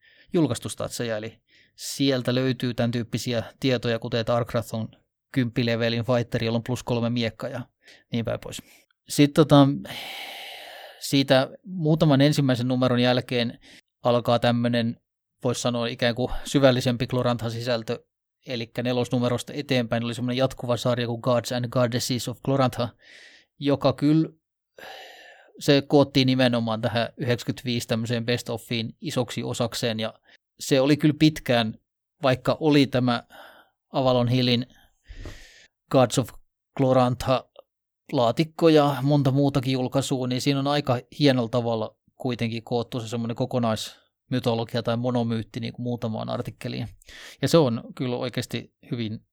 julkaistu Eli sieltä löytyy tämän tyyppisiä tietoja, kuten että Arkrat on kymppilevelin fighter, jolla plus kolme miekka ja niin päin pois. Sitten tota, siitä muutaman ensimmäisen numeron jälkeen alkaa tämmöinen, voisi sanoa, ikään kuin syvällisempi glorantha sisältö, eli nelosnumerosta eteenpäin oli semmoinen jatkuva sarja kuin Gods and Goddesses of Glorantha, joka kyllä se koottiin nimenomaan tähän 95 tämmöiseen best offiin isoksi osakseen, ja se oli kyllä pitkään, vaikka oli tämä Avalon Hillin Gods of Glorantha laatikkoja, monta muutakin julkaisua, niin siinä on aika hienolla tavalla kuitenkin koottu se semmoinen kokonaismytologia tai monomyytti niin kuin muutamaan artikkeliin. Ja se on kyllä oikeasti hyvin